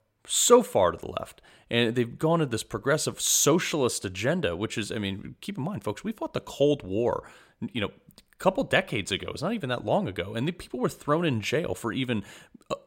so far to the left, and they've gone to this progressive socialist agenda. Which is, I mean, keep in mind, folks, we fought the Cold War, you know, a couple decades ago. It's not even that long ago, and the people were thrown in jail for even